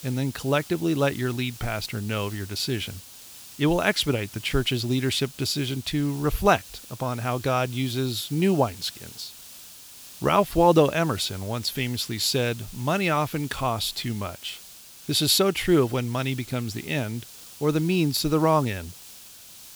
and then collectively let your lead pastor know of your decision. It will expedite the church's leadership decision to reflect upon how God uses new wineskins. Ralph Waldo Emerson once famously said, Money often costs too much. This is so true of when money becomes the end or the means to the wrong end.